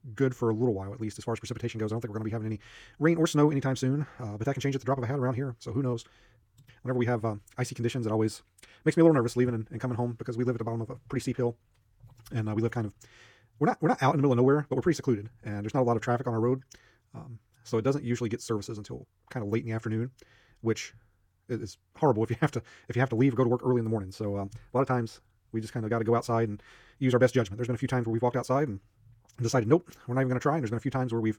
good for a little while at least as far as precipitation goes i don't think we're going to be having any rain or snow anytime soon uh, but that can change at the drop of a hat around here so who knows whenever we have um, icy conditions it always makes me a little nervous leaving and, and coming home because we live at the bottom of a pretty steep hill and uh, we live kind of we're not we're not out in the middle of nowhere, but we're pretty secluded, and there's not a lot of traffic on our road, um, so it doesn't usually get services until kind of late in the afternoon, which is horrible if you have to if you have to leave or go to work early in the morning. So um, a lot of times we just kind of got to go outside and use our best judgment. There's been a few times where we've walked outside and. And decided nope we're not even going to try and there's been a few times where we've